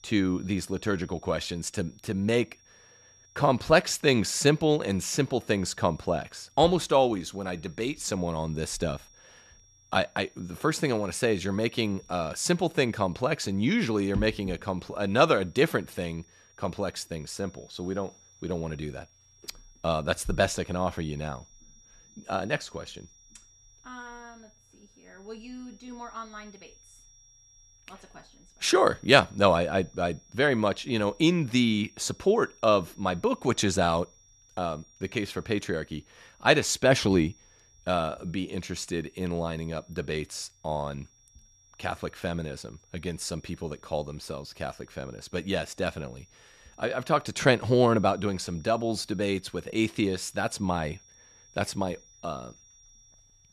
to these liturgical questions to, to make complex things simple and simple things complex almost always when i debate someone on this stuff I, I, the first thing i want to say is you're making a simple thing complex and usually you're making a compl- another a different thing complex thing simple so we don't we don't want to do that uh, that's the best i can offer you now uh, next question Will you do more online debates? Lots of questions. Probably. Sure. Yeah. No. I, I. I. Very much. You know. In the support of my book, which is out, um, the case for patriarchy. I'd especially uh, be interested in lining up debates on Catholic feminism against some people that call themselves Catholic feminists. But yes, definitely. I, I've talked to Trent Horn about doing some doubles debates with atheists. That's my. That's my. Uh,